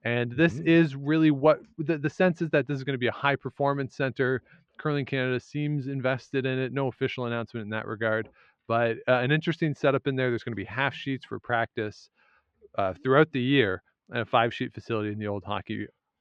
and this mm-hmm. is really what the, the sense is that this is going to be a high performance center curling canada seems invested in it no official announcement in that regard but uh, an interesting setup in there. There's going to be half sheets for practice uh, throughout the year, and a five sheet facility in the old hockey